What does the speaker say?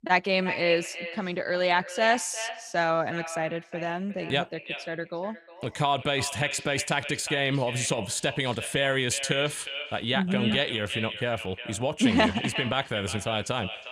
That game is coming to early access. So I'm excited for them. They got yeah. their Kickstarter goal. A card based, hex based tactics game, obviously, sort of stepping onto Faria's turf. That yak mm-hmm. going get you if you're not careful. He's watching, yeah. you. he's been back there this entire time.